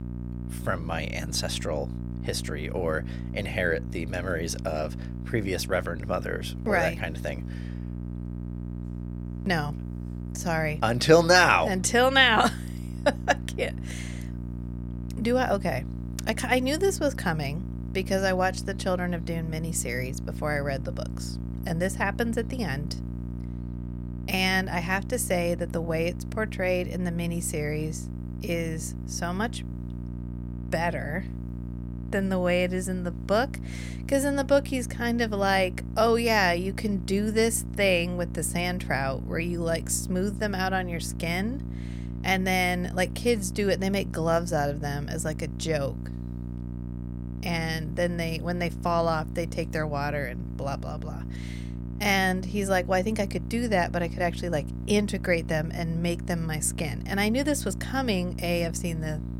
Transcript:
from my ancestral history or inherit the memories of previous reverend mothers or right. that kind of thing. No, sorry. Until now. Until now. I can't. Do I? Okay. I, ca- I knew this was coming because I watched the children of dune miniseries before I read the books and this happens at the end. And I have to say that the way it's portrayed in the miniseries is so much better than the way it is in the book. Cause in the book he's kind of like, Oh yeah, you can do this thing with the sand trout where you like smooth them out on your skin. And then like kids do it. And they make gloves out of them as like a joke. And then they when they fall off, they take their water and blah, blah, blah. And he's like, Well, I think I could do that, but I could actually like integrate them and make them my skin. And I knew this was coming, A, I've seen the